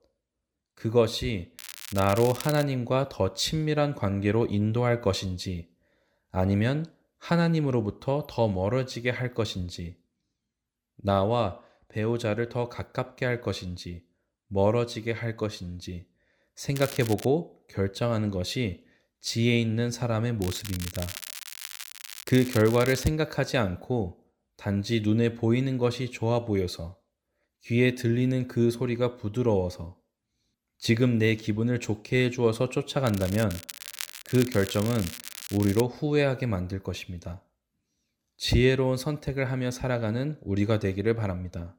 그것이 나로 하나님과 더 친밀한 관계로 인도할 것인지, 아니면 하나님으로부터 더 멀어지게 할 것인지, 나와 배우자를 더 가깝게 할 것인지, 멀어지게 할 것인지 생각해보고 결정하는 것이 지혜 있는 사람의 모습입니다. 그 결과를 생각하지 않고 단지 눈에 보이는 것이 좋아 보여서 귀에 들리는 그 소리가 부드러워서 지금 내 기분을 좋게 해주어서 쫓아간다면 그 결정은 우리로 후회하게 만들 것입니다. 지혜로운 선택을 하며 살아가는 우리가 되기를 바랍니다.